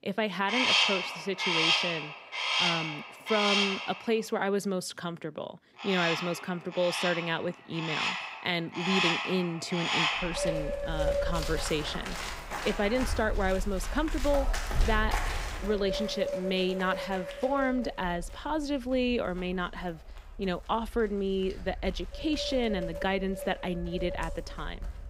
if I hadn't approached the situation um, from a place where I was most comfortable, you know, I was most comfortable starting out with email and leading into an in-person uh, conversation. If I didn't start where I was most comfortable, that relationship may not have formed as positively or may not have, you know, offered me the education and the guidance that I needed at the time.